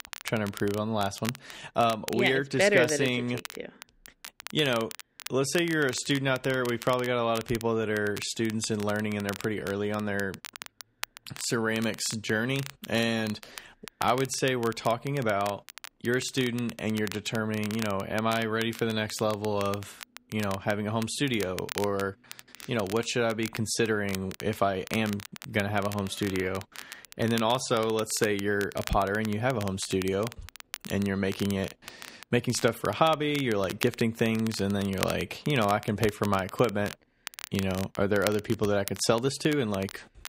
trying to improve on the last one. Um, yeah, we are discussing, than it take you know, let's say you're a student out there. We've probably got a lot of people that are students in learning and they're pretty early on their ceramics journey. And I would say we're talking about you're a student and you're determining, you know, am I ready for the next level of, you know, having a home studio or. You know, what should I be considering if I am going to have a home studio? And then also, let's say you're a potter and you have a home studio and you're making it, making stuff for a hobby, you're like gifting things, and then you're like, you know, I can pay for my equipment. You know, are there other people that I could sell this to and like